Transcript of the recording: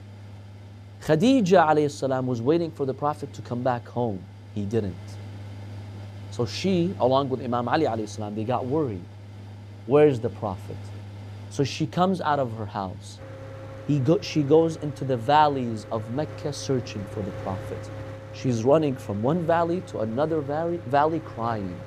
Khadija ﷺ was waiting for the Prophet to come back home. He didn't. So she, along with Imam Ali, ﷺ, they got worried. Where is the Prophet? So she comes out of her house. He go- she goes into the valleys of Mecca searching for the Prophet. She's running from one valley to another valley crying.